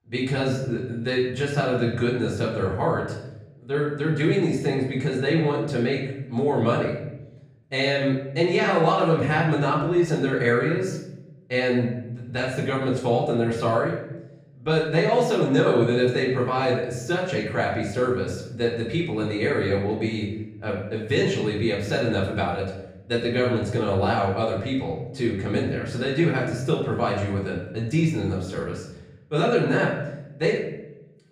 because they just out of the goodness of their heart, they're they're doing these things because they want to make more money, and and yeah, a lot of them have monopolies in their areas, and that's the government's fault, and they're sorry. But they also know that if they provide such a crappy service, that the people in the area will be uh, eventually be upset enough about it that the government's going to allow other people to come in there. So they do have to still provide you with a, a decent enough service. But other than that, they